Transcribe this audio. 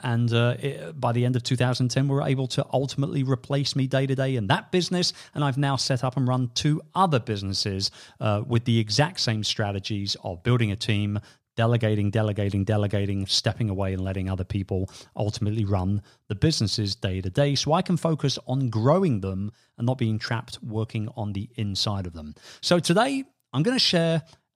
Uh, and uh, it, by the end of 2010, we were able to ultimately replace me day to day in that business. And I've now, set up and run two other businesses uh, with the exact same strategies of building a team, delegating, delegating, delegating, stepping away and letting other people ultimately run the businesses day to day so I can focus on growing them and not being trapped working on the inside of them. So, today I'm going to share